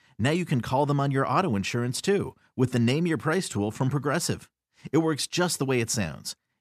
Now you can call them on your auto insurance too with the Name Your Price tool from Progressive. It works just the way it sounds.